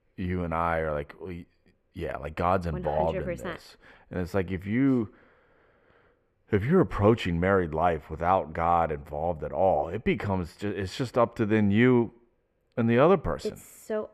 You and I are like, yeah, like God's involved in this, and it's like if you if you're approaching married life without God involved at all, it becomes it's just up to then you and the other person. So